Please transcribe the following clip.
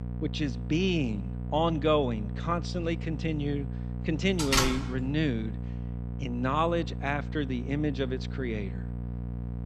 which is being ongoing, constantly, continued, continually renewed in knowledge after the image of its creator.